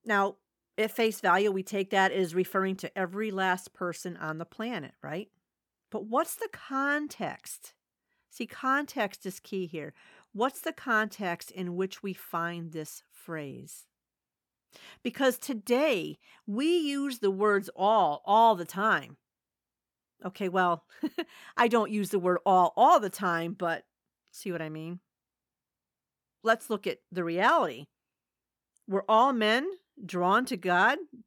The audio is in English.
Now, if face value we take that is referring to every last person on the planet right but what's the context see context is key here what's the context in which we find this phrase because today we use the words all all the time okay well i don't use the word all all the time but see what i mean let's look at the reality we're all men Drawn to God?